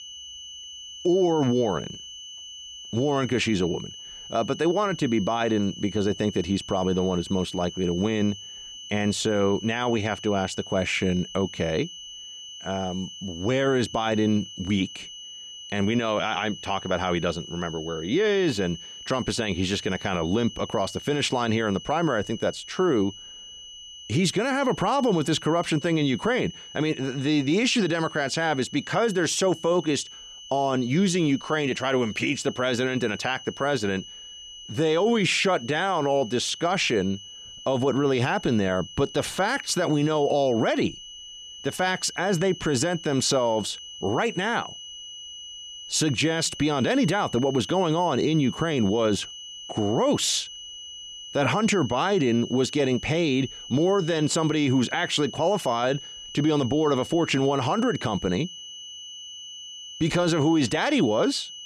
or warren warren because she's a woman uh, but they want it to be biden because they think that he's probably the one who's most likely to win and so now we have to ask the question okay um, where is biden weak and we know, I, I talk about how he doesn't remember where he is, and Trump is saying he's just gonna kind of limp across the finish line here in the primary. I think that's true. He's gonna have a problem with this corruption thing in Ukraine. I mean, the, the issue the Democrats have is because they're so focused on using Ukraine to try to impeach the president and attack the president, they always shut down all discussion of what really happened there. But the facts that we know already, the facts as they present themselves right now, suggest beyond any doubt that what was going on in Ukraine was gross that Hunter Biden was getting paid more than somebody who's actually qualified to be on the board of a fortune 100 company because of who his daddy was